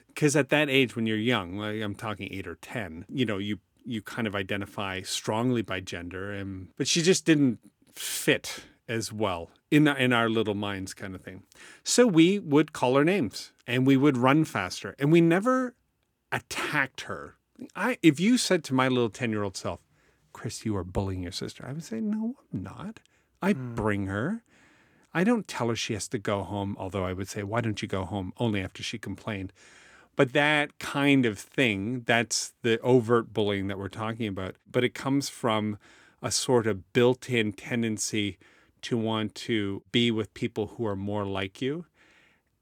because at that age when you're young like I'm talking eight or ten you know you you kind of identify strongly by gender and but she just didn't fit as well in the, in our little minds kind of thing so we would call her names and we would run faster and we never attacked her I if you said to my little ten year old self, Chris, you are bullying your sister. I would say, no, I'm not. I bring her. I don't tell her she has to go home, although I would say, why don't you go home only after she complained? But that kind of thing, that's the overt bullying that we're talking about. But it comes from a sort of built in tendency to want to be with people who are more like you